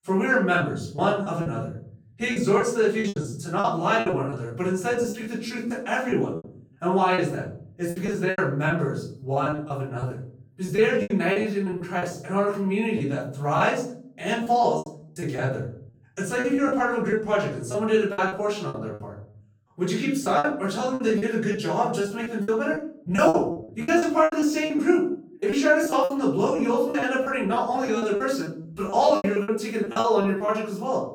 for we are members one of another. he exhorts the ephesians to not lie to one another, but instead to speak the truth to everyone. and why is that? it's because they are members one of another. because they are united in christ and are a community that thrives and falls together. it's like if you were a part of a group project and someone did a bad portion on their part. Would you keep silent or tell them they did a good job just to make them feel better? No, you guys are part of the same group. If you try to soften the blow, you ultimately end up hurting not only the other person, but all of you are going to take an L on your project as well.